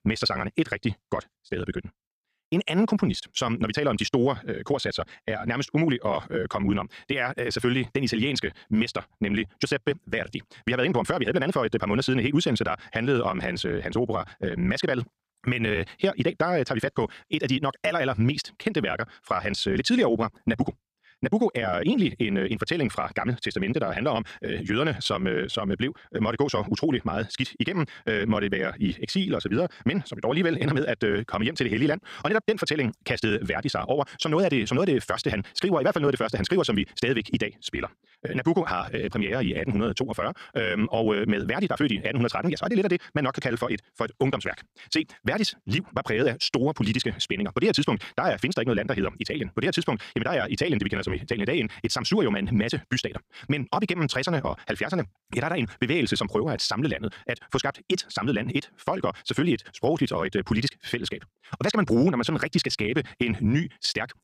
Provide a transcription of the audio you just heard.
mestersangerne et rigtig godt sted at begynde. En anden komponist, som når vi taler om de store øh, korsatser, er nærmest umulig at øh, komme udenom, det er øh, selvfølgelig den italienske mester, nemlig Giuseppe Verdi. Vi har været inde på ham før, vi havde blandt andet for et par måneder siden en hel udsendelse, der handlede om hans, øh, hans opera øh, Maskeballet. Men øh, her i dag der øh, tager vi fat på et af de nok aller aller mest kendte værker fra hans øh, lidt tidligere opera Nabucco Nabucco er egentlig en, en fortælling fra gamle testamente, der handler om øh, jøderne, som øh, som blev øh, måtte gå så utrolig meget skidt igennem, øh, måtte være i eksil og så videre, men som dog dog ender med at øh, komme hjem til det hellige land. Og netop den fortælling kastede Verdi sig over, som noget af det som noget af det første han skriver, i hvert fald noget af det første han skriver, som vi stadigvæk i dag spiller. Nabucco har øh, premiere i 1842, øhm, og øh, med Verdi, der er født i 1813, ja, så er det lidt af det, man nok kan kalde for et, for et ungdomsværk. Se, Verdis liv var præget af store politiske spændinger. På det her tidspunkt, der er, findes der ikke noget land, der hedder Italien. På det her tidspunkt, jamen der er Italien, det vi kender som Italien i dag, en, et samsurium af en masse bystater. Men op igennem 60'erne og 70'erne, Ja, der er der en bevægelse, som prøver at samle landet, at få skabt et samlet land, et folk og selvfølgelig et sprogsligt og et politisk fællesskab. Og hvad skal man bruge, når man sådan rigtig skal skabe en ny, stærk,